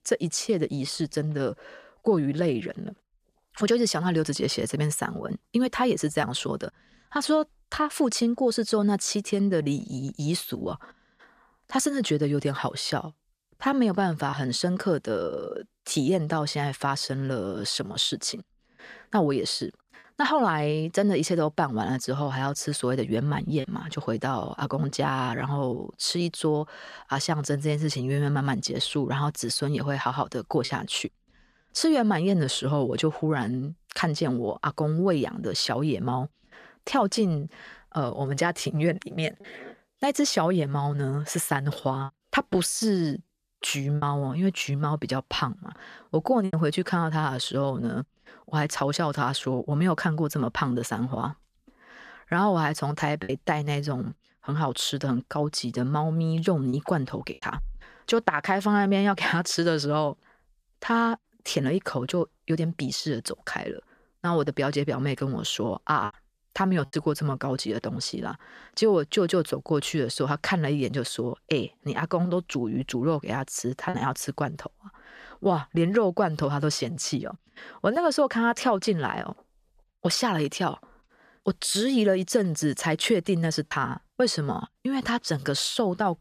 这一切的仪式真的过于累人了，我就一直想到刘子杰写的这篇散文，因为他也是这样说的。他说他父亲过世之后那七天的礼仪仪俗啊，他甚至觉得有点好笑，他没有办法很深刻的体验到现在发生了什么事情。那我也是。那后来，真的一切都办完了之后，还要吃所谓的圆满宴嘛，就回到阿公家，然后吃一桌，啊，象征这件事情圆满慢慢结束，然后子孙也会好好的过下去。吃圆满宴的时候，我就忽然看见我阿公喂养的小野猫跳进呃我们家庭院里面，那只小野猫呢是三花，它不是。橘猫哦，因为橘猫比较胖嘛。我过年回去看到它的时候呢，我还嘲笑它说我没有看过这么胖的三花。然后我还从台北带那种很好吃的、很高级的猫咪肉泥罐头给它，就打开放在那边要给它吃的时候，它舔了一口就有点鄙视的走开了。然后我的表姐表妹跟我说啊。他没有吃过这么高级的东西啦。结果我舅舅走过去的时候，他看了一眼就说：“哎、欸，你阿公都煮鱼煮肉给他吃，他哪要吃罐头啊？哇，连肉罐头他都嫌弃哦。”我那个时候看他跳进来哦，我吓了一跳，我迟疑了一阵子才确定那是他。为什么？因为他整个瘦到